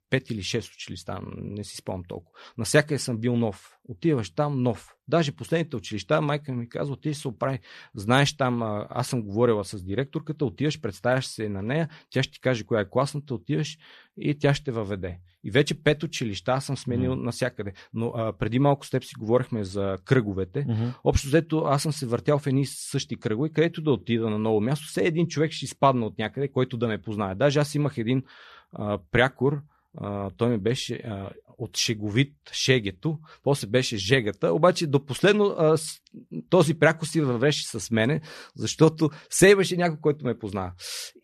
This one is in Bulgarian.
Пет или шест училища, не си спомням толкова. Насякъде съм бил нов. Отиваш там нов. Даже последните училища, майка ми казва, ти се оправи. Знаеш, там аз съм говорила с директорката, отиваш, представяш се на нея, тя ще ти каже коя е класната, отиваш и тя ще въведе. И вече пет училища аз съм сменил mm-hmm. насякъде. Но а, преди малко с теб си говорихме за кръговете. Mm-hmm. Общо взето, аз съм се въртял в едни същи кръгове, където да отида на ново място, все един човек ще изпадна от някъде, който да ме познае. Даже аз имах един а, прякор, а, той ми беше а, от шеговит шегето, после беше жегата, обаче до последно а, с, този прякор си въвреше с мене, защото все имаше беше някой, който ме познава.